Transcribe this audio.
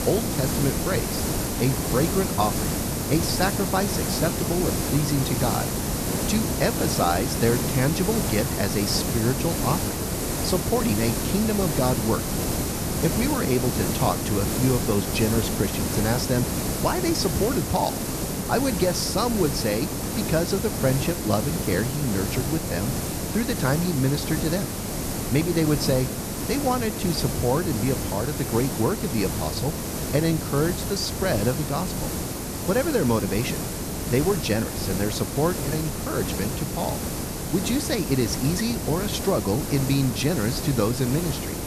Old Testament phrase a fragrant offering, a sacrifice acceptable and pleasing to God. To emphasize their tangible gift as a spiritual offering, supporting a kingdom of God work. If we were able to talk to a few of those generous Christians and ask them why they supported Paul, I would guess some would say because of the friendship, love, and care he nurtured with them through the time he ministered to them. Maybe they would say they wanted to support and be a part of the great work of the apostle and encourage the spread of the gospel. Whatever their motivation, they were generous in their support and encouragement to Paul. Would you say it is easy or a struggle in being generous to those in ministry?